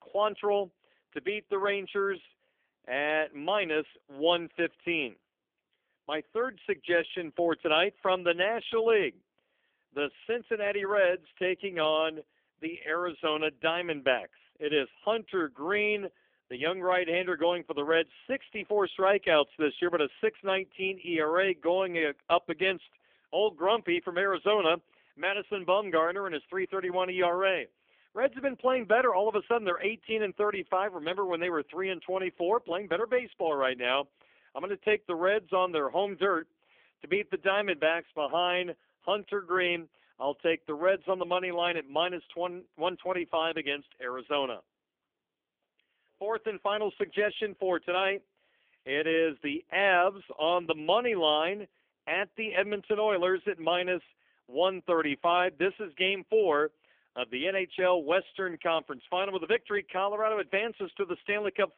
Quantrill to beat the Rangers at minus 115. My third suggestion for tonight from the National League the Cincinnati Reds taking on the Arizona Diamondbacks. It is Hunter Green, the young right hander, going for the Reds. 64 strikeouts this year, but a 619 ERA going up against. Old Grumpy from Arizona, Madison Bumgarner, and his 331 ERA. Reds have been playing better. All of a sudden, they're 18 and 35. Remember when they were 3 and 24? Playing better baseball right now. I'm going to take the Reds on their home dirt to beat the Diamondbacks behind Hunter Green. I'll take the Reds on the money line at minus 125 against Arizona. Fourth and final suggestion for tonight it is the Evs on the money line. At the Edmonton Oilers at minus 135. This is game four of the NHL Western Conference Final. With a victory, Colorado advances to the Stanley Cup